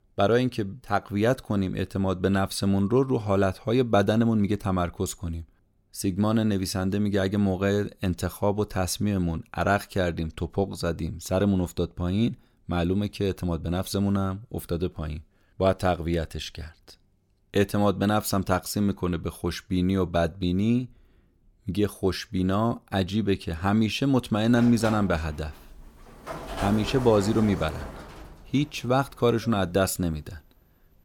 برای اینکه تقویت کنیم اعتماد به نفسمون رو رو حالتهای بدنمون میگه تمرکز کنیم سیگمان نویسنده میگه اگه موقع انتخاب و تصمیممون عرق کردیم توپق زدیم سرمون افتاد پایین معلومه که اعتماد به نفسمونم افتاده پایین باید تقویتش کرد اعتماد به نفسم تقسیم میکنه به خوشبینی و بدبینی میگه خوشبینا عجیبه که همیشه مطمئنن میزنن به هدف همیشه بازی رو میبرن هیچ وقت کارشون از دست نمیدن